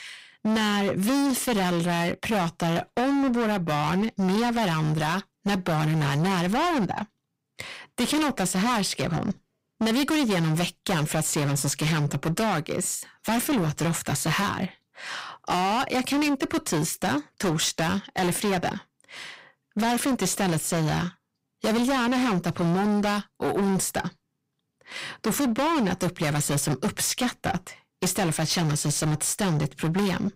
när vi föräldrar pratar om våra barn med varandra när barnen är närvarande. Det kan låta så här, skrev hon. När vi går igenom veckan för att se vem som ska hämta på dagis, varför låter det ofta så här? Ja, jag kan inte på tisdag, torsdag eller fredag. Varför inte istället säga, jag vill gärna hämta på måndag och onsdag. Då får barnet uppleva sig som uppskattat istället för att känna sig som ett ständigt problem.